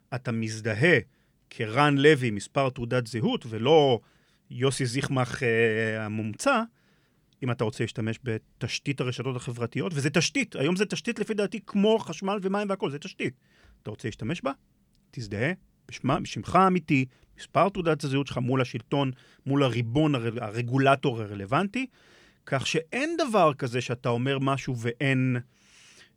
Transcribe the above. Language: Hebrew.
אתה מזדהה כרן לוי מספר תעודת זהות, ולא... יוסי זיכמח uh, המומצא, אם אתה רוצה להשתמש בתשתית הרשתות החברתיות, וזה תשתית, היום זה תשתית לפי דעתי כמו חשמל ומים והכול, זה תשתית. אתה רוצה להשתמש בה, תזדהה, בשמך האמיתי, מספר תעודת הזהות שלך מול השלטון, מול הריבון, הר, הרגולטור הרלוונטי. כך שאין דבר כזה שאתה אומר משהו ואין